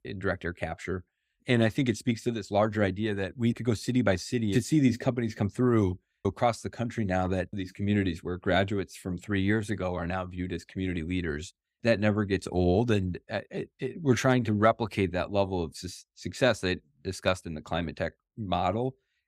in direct air capture. And I think it speaks to this larger idea that we could go city by city to see these companies come through across the country now that these communities where graduates from three years ago are now viewed as community leaders. That never gets old. And it, it, it, we're trying to replicate that level of su- success that I discussed in the climate tech model